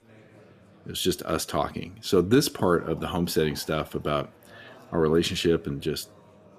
it was just us talking. So, this part of the homesteading stuff about our relationship and just